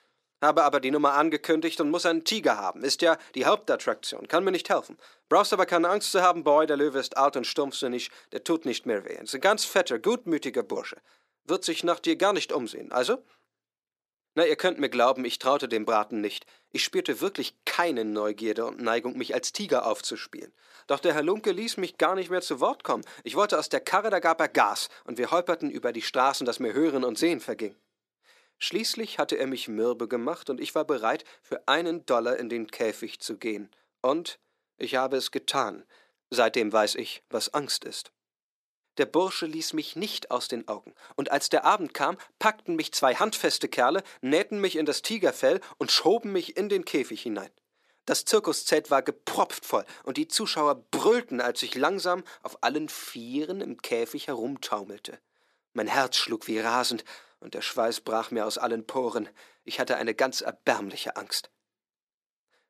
Habe aber die Nummer angekündigt und muss einen Tiger haben. Ist ja die Hauptattraktion, kann mir nicht helfen. Brauchst aber keine Angst zu haben, boy, der Löwe ist alt und stumpfsinnig, der tut nicht mehr weh. Und's ein ganz fetter, gutmütiger Bursche. Wird sich nach dir gar nicht umsehen, also? Na, ihr könnt mir glauben, ich traute dem Braten nicht. Ich spürte wirklich keine Neugierde und Neigung, mich als Tiger aufzuspielen. Doch der Herr Lunke ließ mich gar nicht mehr zu Wort kommen. Ich wollte aus der Karre, da gab er Gas. Und wir holperten über die Straßen, dass mir Hören und Sehen verging. Schließlich hatte er mich mürbe gemacht und ich war bereit, für einen Dollar in den Käfig zu gehen. Und ich habe es getan. Seitdem weiß ich, was Angst ist. Der Bursche ließ mich nicht aus den Augen, und als der Abend kam, packten mich zwei handfeste Kerle, nähten mich in das Tigerfell und schoben mich in den Käfig hinein. Das Zirkuszelt war gepropft voll, und die Zuschauer brüllten, als ich langsam auf allen Vieren im Käfig herumtaumelte. Mein Herz schlug wie rasend, und der Schweiß brach mir aus allen Poren, ich hatte eine ganz erbärmliche Angst.